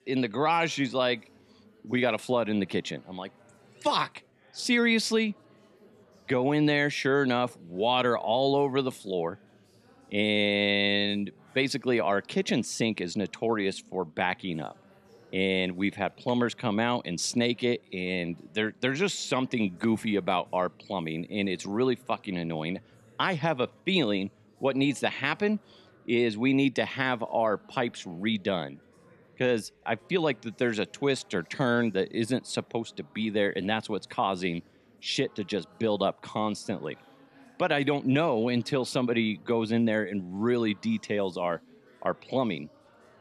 in the garage she's like we got a flood in the kitchen i'm like fuck seriously go in there sure enough water all over the floor and basically our kitchen sink is notorious for backing up and we've had plumbers come out and snake it and there there's just something goofy about our plumbing and it's really fucking annoying i have a feeling what needs to happen is we need to have our pipes redone because i feel like that there's a twist or turn that isn't supposed to be there and that's what's causing shit to just build up constantly but i don't know until somebody goes in there and really details our, our plumbing